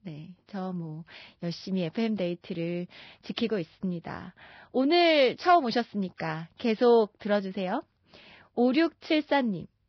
네. 저 뭐, 열심히 FM 데이트를 지키고 있습니다. 오늘 처음 오셨으니까 계속 들어주세요. 5674님.